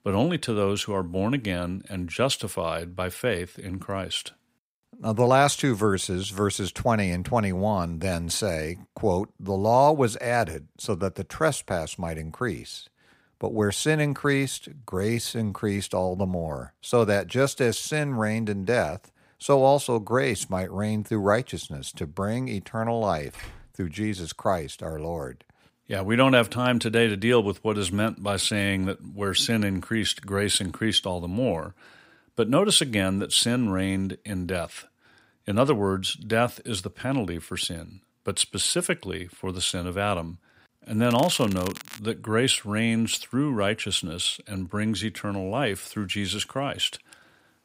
but only to those who are born again and justified by faith in Christ. Now the last two verses, verses twenty and twenty one then say quote, the law was added so that the trespass might increase but where sin increased grace increased all the more so that just as sin reigned in death so also grace might reign through righteousness to bring eternal life through Jesus Christ our lord yeah we don't have time today to deal with what is meant by saying that where sin increased grace increased all the more but notice again that sin reigned in death in other words death is the penalty for sin but specifically for the sin of adam and then also note that grace reigns through righteousness and brings eternal life through Jesus Christ.